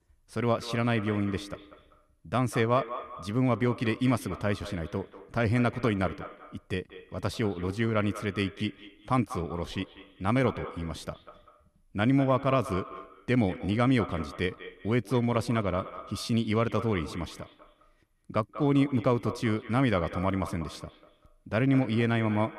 。それはは知らない病院でした男性は自分は病気で今すぐ対処しないと大変なことになると言って、私を路地裏に連れて行き、パンツを下ろし、なめろと言いました。何も分からず、でも苦みを感じて、おえつを漏らしながら、必死に言われた通りにしました。学校に向かう途中、涙が止まりませんでした。誰にも言えないまま